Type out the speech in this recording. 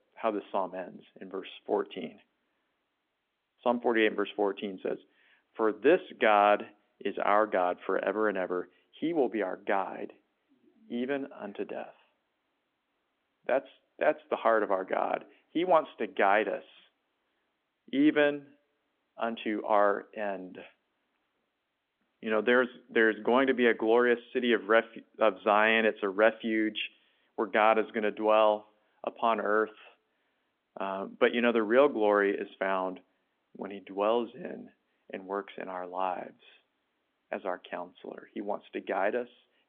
how the psalm ends in verse fourteen. Psalm forty-eight, and verse fourteen says, "For this God is our God forever and ever; He will be our guide even unto death." That's, that's the heart of our God. He wants to guide us even unto our end. You know, there's, there's going to be a glorious city of refu- of Zion. It's a refuge where God is going to dwell upon earth. Um, but you know the real glory is found when he dwells in and works in our lives as our counselor he wants to guide us